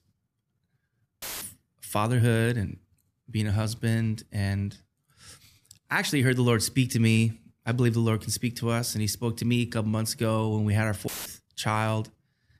fatherhood and being a husband. And I actually heard the Lord speak to me. I believe the Lord can speak to us. And he spoke to me a couple months ago when we had our fourth child.